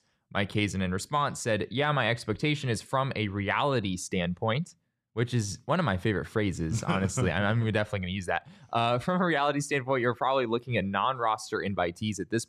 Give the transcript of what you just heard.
Mike Hazen in response said, "Yeah, my expectation is from a reality standpoint, which is one of my favorite phrases, honestly. I'm definitely going to use that. Uh, from a reality standpoint, you're probably looking at non-roster invitees at this